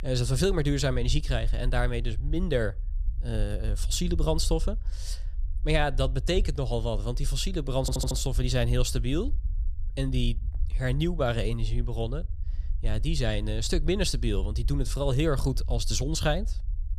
Ja. Uh, dat we veel meer duurzame energie krijgen en daarmee dus minder. Uh, fossiele brandstoffen. Maar ja, dat betekent nogal wat. Want die fossiele brandstoffen die zijn heel stabiel. En die hernieuwbare energiebronnen... Ja, die zijn een stuk minder stabiel. Want die doen het vooral heel erg goed als de zon schijnt.